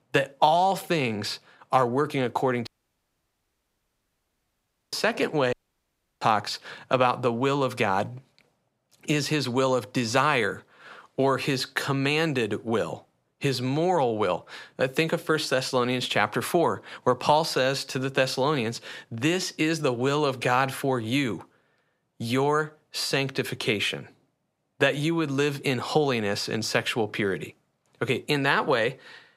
that all things are working according to second way talks about the will of God is his will of desire or his commanded will. His moral will. think of First Thessalonians chapter 4, where Paul says to the Thessalonians, "This is the will of God for you, your sanctification, that you would live in holiness and sexual purity. Okay In that way,